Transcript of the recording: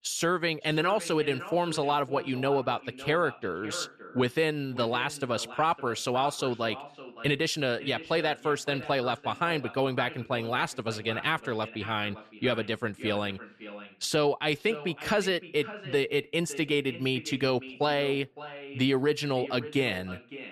serving and then also it informs a lot of what you know about the characters within the last of us proper so also like in addition to yeah play that first then play left behind but going back and playing last of us again after left behind you have a different feeling so i think because it it the it instigated me to go play the original again